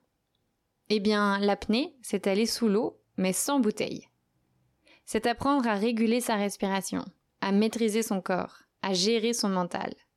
Eh bien, l'apnée, c'est aller sous l'eau, mais sans bouteille. C'est apprendre à réguler sa respiration, à maîtriser son corps à gérer son mental.